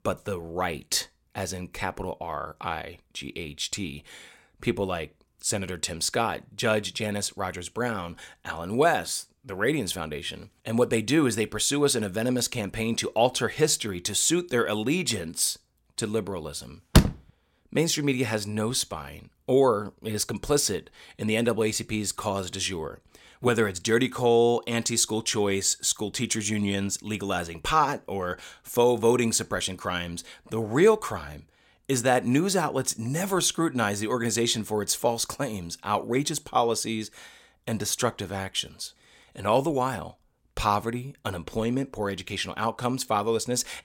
but the right, as in capital R I G H T. People like Senator Tim Scott, Judge Janice Rogers Brown, Alan West, the Radiance Foundation. And what they do is they pursue us in a venomous campaign to alter history, to suit their allegiance to liberalism. Mainstream media has no spine, or it is complicit in the NAACP's cause de jour. Whether it's dirty coal, anti school choice, school teachers unions legalizing pot, or faux voting suppression crimes, the real crime is that news outlets never scrutinize the organization for its false claims outrageous policies and destructive actions and all the while poverty unemployment poor educational outcomes fatherlessness